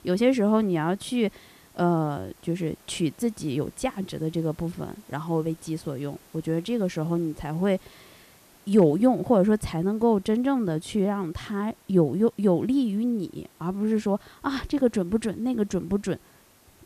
有些时候你要去。呃，就是取自己有价值的这个部分，然后为己所用。我觉得这个时候你才会有用，或者说才能够真正的去让它有用，有利于你，而不是说啊，这个准不准，那个准不准